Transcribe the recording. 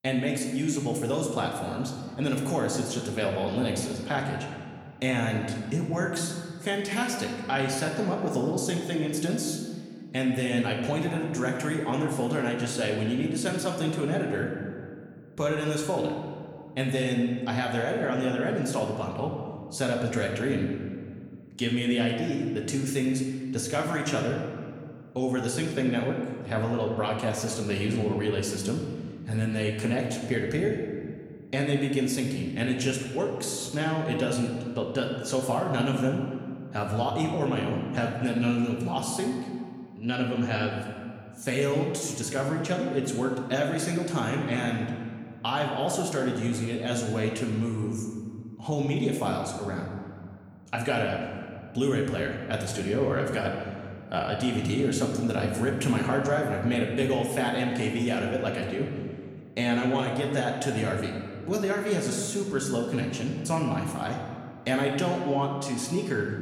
and makes it usable for those platforms and then of course it's just available on linux as a package and it works fantastic i set them up with a little sync thing instance and then i point it at a directory on their folder and i just say when you need to send something to an editor put it in this folder and then i have their editor on the other end install the bundle set up a directory and give me the id the two things discover each other over the sync thing network, they have a little broadcast system they use and a little relay system, and then they connect peer to peer and they begin syncing and it just works. Now, it doesn't so far, none of them have lost or my own have none of them have lost sync. None of them have failed to discover each other. It's worked every single time and I've also started using it as a way to move home media files around. I've got a Blu-ray player at the studio or I've got uh, a DVD or something that I've ripped to my hard drive, and I've made a big old fat MKV out of it like I do, and I want to get that to the RV Well, the RV has a super slow connection, it's on MiFi, and I don't want to sneaker